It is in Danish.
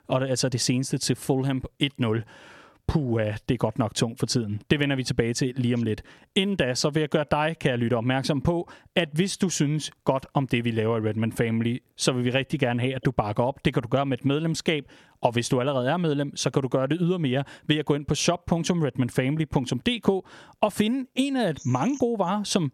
og det altså det seneste til Fulham 1-0. Puh, det er godt nok tungt for tiden. Det vender vi tilbage til lige om lidt. Inden da, så vil jeg gøre dig, kære lytte opmærksom på, at hvis du synes godt om det, vi laver i Redmond Family, så vil vi rigtig gerne have, at du bakker op. Det kan du gøre med et medlemskab. Og hvis du allerede er medlem, så kan du gøre det ydermere ved at gå ind på shop.redmanfamily.dk og finde en af de mange gode varer, som